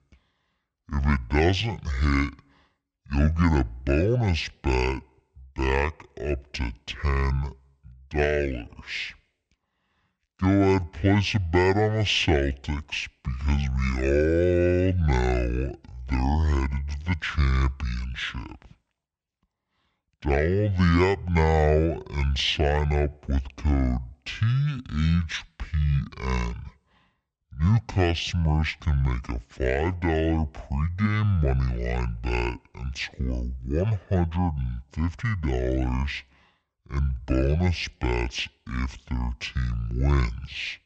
If it doesn't hit, you'll get a bonus bet back up to $10. Go ahead, place a bet on the Celtics because we all know they're headed to the championship. Download the app now and sign up with code THPN. New customers can make a $5 pregame moneyline bet and score $150 in bonus bets if their team wins,